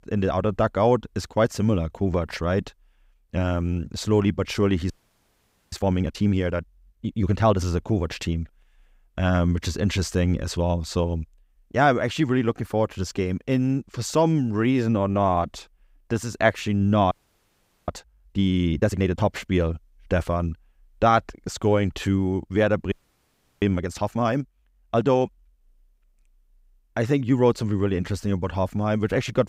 in the other dugout is quite similar, Kovac, right? Um, slowly but surely he's forming a team here that y- you can tell this is a Kovac team. Um, which is interesting as well so yeah i'm actually really looking forward to this game In for some reason or not this is actually not the designated top spiel stefan that is going to werder bremen against hoffenheim although i think you wrote something really interesting about hoffenheim which actually got